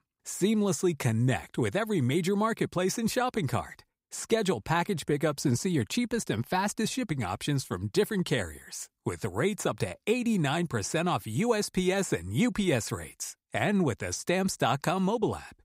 seamlessly connect with every major marketplace and shopping cart. Schedule package pickups and see your cheapest and fastest shipping options from different carriers. With rates up to 89% off USPS and UPS rates. And with the Stamps.com mobile app,